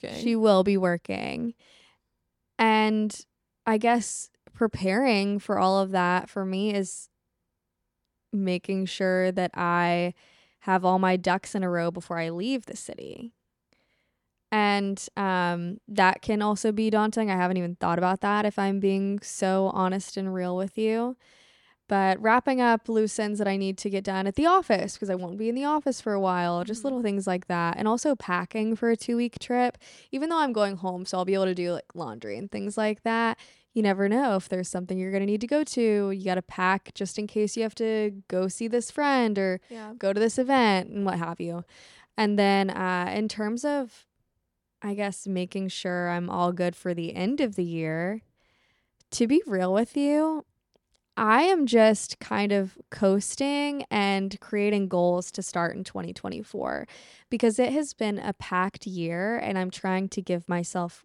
she will be working and i guess preparing for all of that for me is making sure that i have all my ducks in a row before i leave the city and um, that can also be daunting i haven't even thought about that if i'm being so honest and real with you but wrapping up loose ends that I need to get done at the office because I won't be in the office for a while. Just mm-hmm. little things like that, and also packing for a two week trip. Even though I'm going home, so I'll be able to do like laundry and things like that. You never know if there's something you're gonna need to go to. You got to pack just in case you have to go see this friend or yeah. go to this event and what have you. And then uh, in terms of, I guess making sure I'm all good for the end of the year. To be real with you. I am just kind of coasting and creating goals to start in 2024 because it has been a packed year and I'm trying to give myself